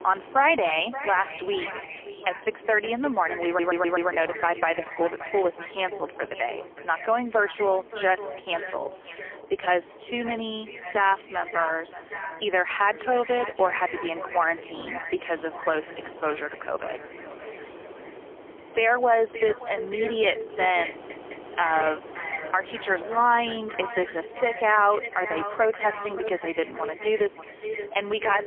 on Friday last week at 6:30 in the morning we were notified by the school that school was canceled for the day, not going virtual, just canceled because too many staff members Either had COVID or had to be in quarantine because of close exposure to COVID. There was this immediate sense of, are teachers lying? Is this a sick out? Are they protesting because they didn't want to do this? And we got